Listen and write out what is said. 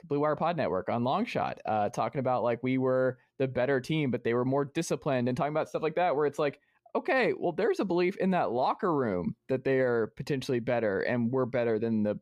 Blue Wire Pod Network, on Longshot, uh, talking about like we were the better team, but they were more disciplined and talking about stuff like that, where it's like, okay well there's a belief in that locker room that they are potentially better and we're better than the